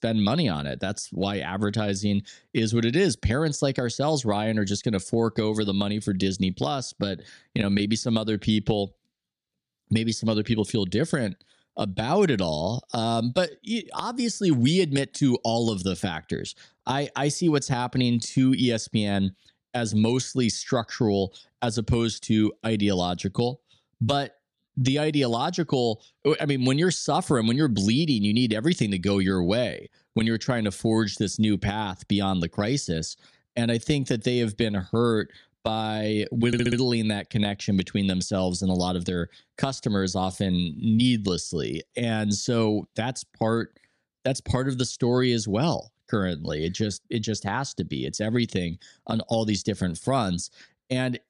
money on it that's why advertising is what it is parents like ourselves ryan are just gonna fork over the money for disney plus but you know maybe some other people maybe some other people feel different about it all. Um, but obviously, we admit to all of the factors. I, I see what's happening to ESPN as mostly structural as opposed to ideological. But the ideological, I mean, when you're suffering, when you're bleeding, you need everything to go your way when you're trying to forge this new path beyond the crisis. And I think that they have been hurt. By whittling that connection between themselves and a lot of their customers, often needlessly, and so that's part that's part of the story as well. Currently, it just it just has to be. It's everything on all these different fronts, and